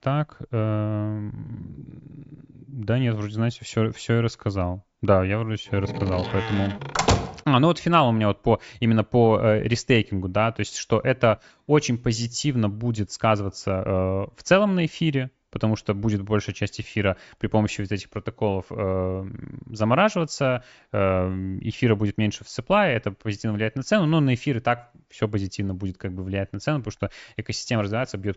Э, да нет, вроде знаете, все все и рассказал. Да, я вроде все рассказал, поэтому. А, ну вот финал у меня, вот по, именно по э, рестейкингу, да, то есть, что это очень позитивно будет сказываться э, в целом на эфире потому что будет большая часть эфира при помощи вот этих протоколов э- замораживаться, э- эфира будет меньше в supply, это позитивно влияет на цену, но на эфир и так все позитивно будет как бы влиять на цену, потому что экосистема развивается, бьет